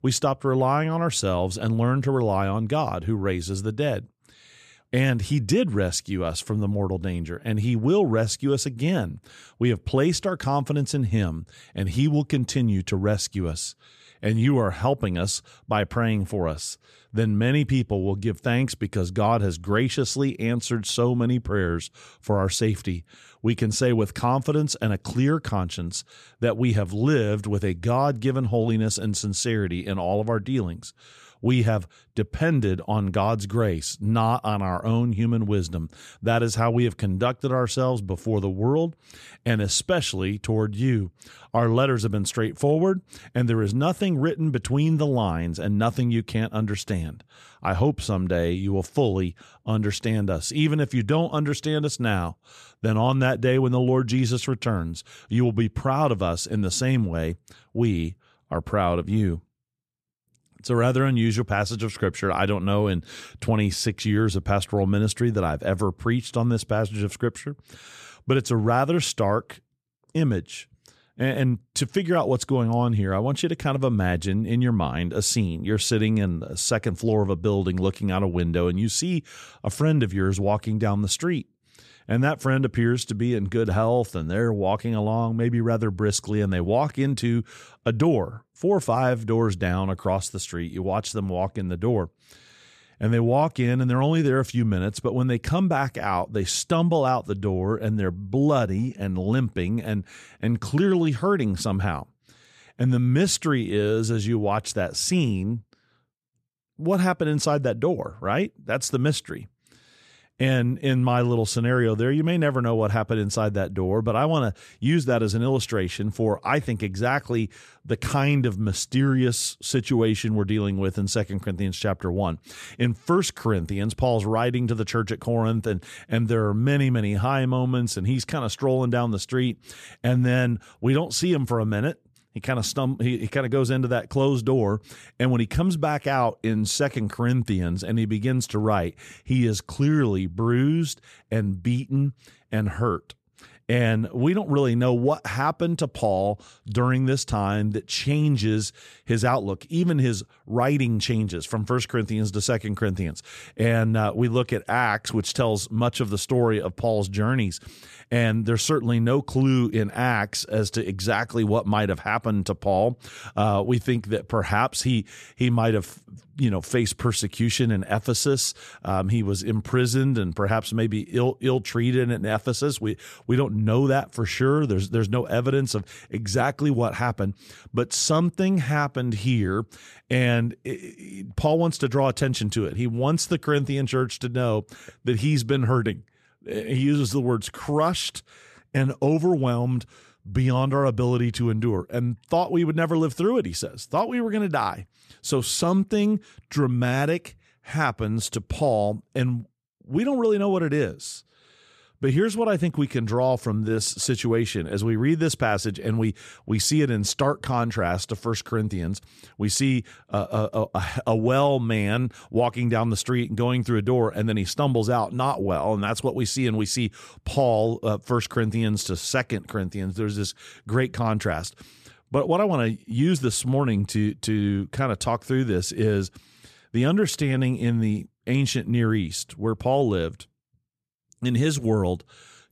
we stopped relying on ourselves and learned to rely on God who raises the dead. And he did rescue us from the mortal danger, and he will rescue us again. We have placed our confidence in him, and he will continue to rescue us. And you are helping us by praying for us. Then many people will give thanks because God has graciously answered so many prayers for our safety. We can say with confidence and a clear conscience that we have lived with a God given holiness and sincerity in all of our dealings. We have depended on God's grace, not on our own human wisdom. That is how we have conducted ourselves before the world and especially toward you. Our letters have been straightforward, and there is nothing written between the lines and nothing you can't understand. I hope someday you will fully understand us. Even if you don't understand us now, then on that day when the Lord Jesus returns, you will be proud of us in the same way we are proud of you. It's a rather unusual passage of scripture. I don't know in 26 years of pastoral ministry that I've ever preached on this passage of scripture, but it's a rather stark image. And to figure out what's going on here, I want you to kind of imagine in your mind a scene. You're sitting in the second floor of a building looking out a window, and you see a friend of yours walking down the street. And that friend appears to be in good health, and they're walking along, maybe rather briskly. And they walk into a door, four or five doors down across the street. You watch them walk in the door, and they walk in, and they're only there a few minutes. But when they come back out, they stumble out the door, and they're bloody and limping and, and clearly hurting somehow. And the mystery is as you watch that scene, what happened inside that door, right? That's the mystery and in my little scenario there you may never know what happened inside that door but i want to use that as an illustration for i think exactly the kind of mysterious situation we're dealing with in second corinthians chapter one in first corinthians paul's writing to the church at corinth and and there are many many high moments and he's kind of strolling down the street and then we don't see him for a minute he kind of stum he, he kind of goes into that closed door and when he comes back out in second corinthians and he begins to write he is clearly bruised and beaten and hurt and we don't really know what happened to Paul during this time that changes his outlook. Even his writing changes from 1 Corinthians to Second Corinthians. And uh, we look at Acts, which tells much of the story of Paul's journeys. And there's certainly no clue in Acts as to exactly what might have happened to Paul. Uh, we think that perhaps he he might have you know faced persecution in Ephesus. Um, he was imprisoned and perhaps maybe ill treated in Ephesus. We we don't know that for sure. There's there's no evidence of exactly what happened, but something happened here and it, Paul wants to draw attention to it. He wants the Corinthian church to know that he's been hurting. He uses the words crushed and overwhelmed beyond our ability to endure and thought we would never live through it, he says. Thought we were going to die. So something dramatic happens to Paul and we don't really know what it is. But here's what I think we can draw from this situation. As we read this passage and we, we see it in stark contrast to First Corinthians, we see a, a, a, a well man walking down the street and going through a door, and then he stumbles out not well. And that's what we see. And we see Paul, uh, 1 Corinthians to 2 Corinthians. There's this great contrast. But what I want to use this morning to, to kind of talk through this is the understanding in the ancient Near East where Paul lived. In his world,